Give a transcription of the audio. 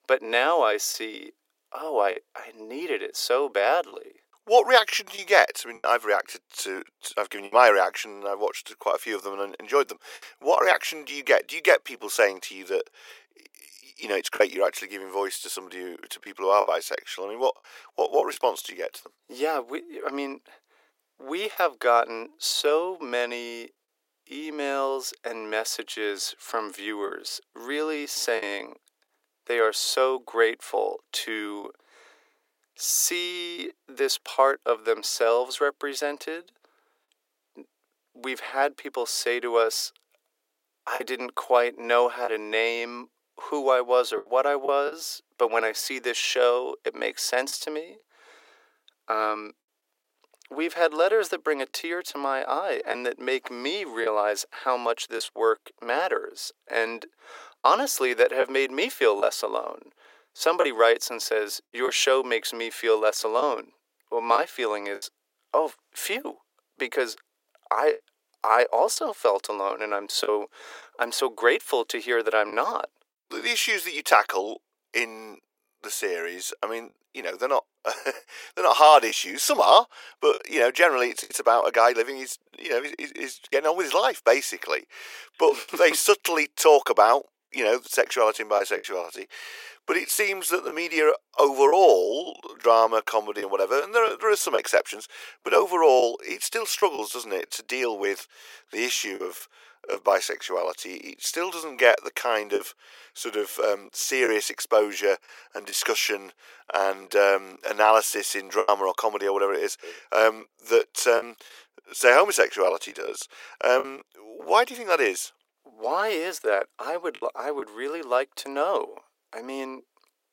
but now I see, oh, I, I needed it so badly. What reaction do you get? I mean, I've reacted to, to I've given you my reaction, I've watched quite a few of them and enjoyed them. What reaction do you get? Do you get people saying to you that, you know, it's great you are actually giving voice to somebody who, to people who are bisexual? I mean, what what what response do you get to them? Yeah, we I mean, we have gotten so many. Emails and messages from viewers really saying they are so grateful to see this part of themselves represented. We've had people say to us, I didn't quite know how to name who I was or what I was, but when I see this show, it makes sense to me. Um, We've had letters that bring a tear to my eye, and that make me realize how much this work matters. And honestly, that have made me feel less alone. Somebody writes and says, "Your show makes me feel less alone." Well, my feeling is, "Oh, phew!" Because I, I also felt alone, and I'm so, I'm so grateful to hear that I'm not. The issues that you tackle in the series—I mean, you know—they're not. They're not hard issues. Some are, but you know, generally it's it's about a guy living. his, you know he's getting on with his life basically. But they subtly talk about you know sexuality and bisexuality. But it seems that the media overall drama, comedy, and whatever. And there are, there are some exceptions, but overall it still struggles, doesn't it, to deal with the issue of of bisexuality. It still doesn't get the kind of Sort of um, serious exposure and discussion and um, analysis in drama or comedy or whatever it is um, that, um, say, homosexuality does. Um, why do you think that is? Why is that? I would li- I would really like to know. I mean,